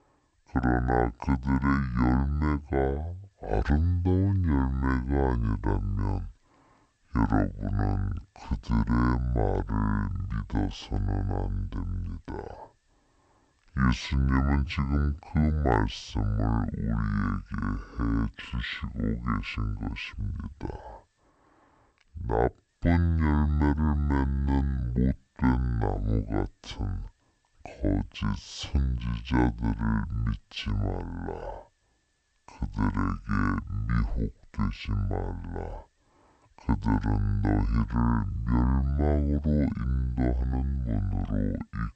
그러나 그들의 열매가 아름다운 열매가 아니라면 여러분은 그들의 말을 믿어서는 안 됩니다. 예수님은 지금 그 말씀을 우리에게 해 주시고 계신 것입니다. 나쁜 열매를 맺는 못된 나무 같은 거짓 선지자들을 믿지 말라. 그들에게 미혹되지 말라. 그들은 너희를 멸망으로 인도하는 문으로